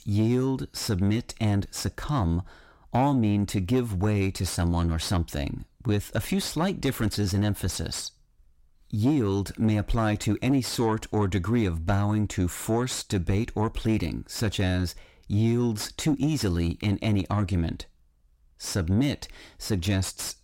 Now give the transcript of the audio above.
yield, submit, and succumb all mean to give way to someone or something with a few slight differences in emphasis. Yield may apply to any sort or degree of bowing to force, debate, or pleading, such as yields too easily in any argument. Submit suggests